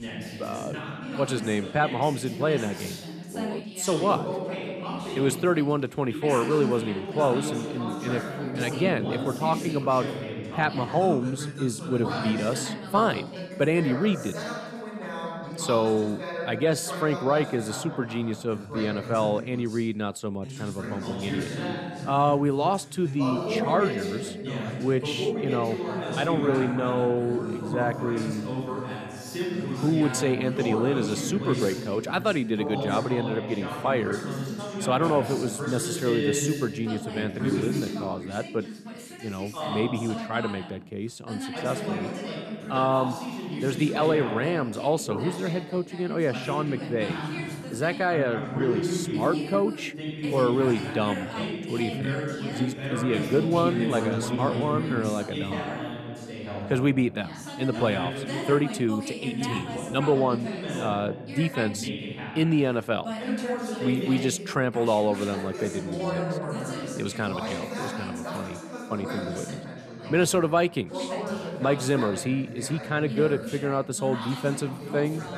what's his name? Pat Mahomes didn't play in that game. Well, so what? It was 31 to 24. It really wasn't even close. And and, and, if, and again, if we're talking about Pat Mahomes is, would have beat us fine. But Andy Reid didn't. So I guess Frank Reich is a super genius of the NFL. Andy Reid, not so much, kind of a bumbling idiot. Uh, we lost to the Chargers, which, you know, I don't really know exactly who would say Anthony Lynn is a super great coach. I thought he did a good job, but he ended up getting fired. So I don't know if it was necessarily the super genius of Anthony Lynn that caused that, but, you know, maybe he would try to make that case unsuccessfully. Um, there's the L.A. Rams also, who's their head coach again? Oh yeah, Sean McVeigh. Is that guy a really smart coach or a really dumb coach? What do you think? Is he, is he a good one, like a smart one or like a dumb one? Because we beat them in the playoffs, 32 to 18. Number one uh, defense in the NFL. We, we just trampled all over them like they didn't exist. It was kind of a joke. It was kind of a funny, funny thing to witness. Minnesota Vikings. Mike Zimmer is he is he kind of good at figuring out this whole defensive thing,